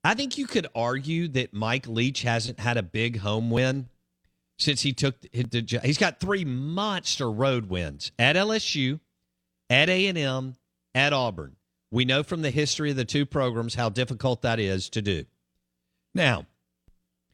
I think you could argue that Mike Leach hasn't had a big home win since he took. The, he's got three monster road wins at LSU, at A and at Auburn. We know from the history of the two programs how difficult that is to do. Now,